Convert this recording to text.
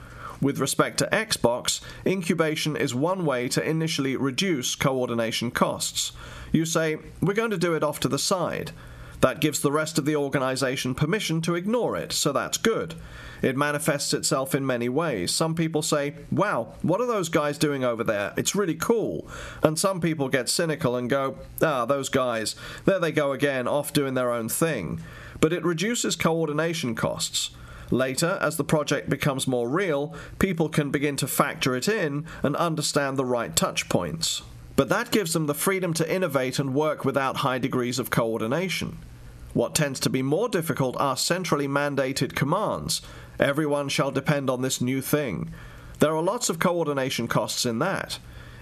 With respect to Xbox, incubation is one way to initially reduce coordination costs. You say, we're going to do it off to the side. That gives the rest of the organization permission to ignore it, so that's good. It manifests itself in many ways. Some people say, Wow, what are those guys doing over there? It's really cool. And some people get cynical and go, Ah, oh, those guys, there they go again, off doing their own thing. But it reduces coordination costs. Later, as the project becomes more real, people can begin to factor it in and understand the right touch points. But that gives them the freedom to innovate and work without high degrees of coordination. What tends to be more difficult are centrally mandated commands. Everyone shall depend on this new thing. There are lots of coordination costs in that.